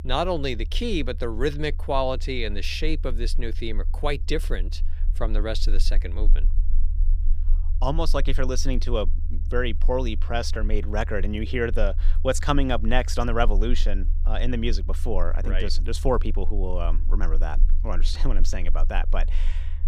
Not only the key, but the rhythmic quality and the shape of this new theme are quite different from the rest of the second movement. Almost like if you're listening to a very poorly pressed or made record, and you hear the what's coming up next on the revolution uh, in the music before. I think right. there's there's four people who will um, remember that or understand what I'm saying about that. But